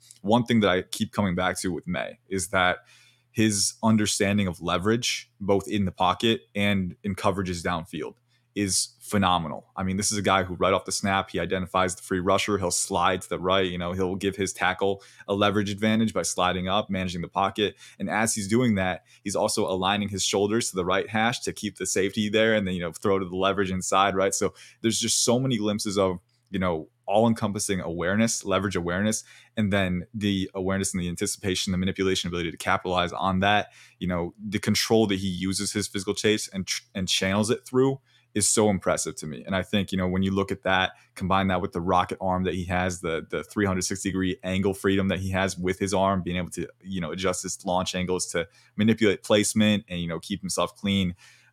one thing that I keep coming back to with May is that his understanding of leverage, both in the pocket and in coverages downfield. Is phenomenal. I mean, this is a guy who right off the snap he identifies the free rusher. He'll slide to the right. You know, he'll give his tackle a leverage advantage by sliding up, managing the pocket. And as he's doing that, he's also aligning his shoulders to the right hash to keep the safety there. And then you know, throw to the leverage inside, right? So there's just so many glimpses of you know all-encompassing awareness, leverage awareness, and then the awareness and the anticipation, the manipulation ability to capitalize on that. You know, the control that he uses his physical chase and and channels it through. Is so impressive to me, and I think you know when you look at that, combine that with the rocket arm that he has, the the three hundred sixty degree angle freedom that he has with his arm, being able to you know adjust his launch angles to manipulate placement and you know keep himself clean.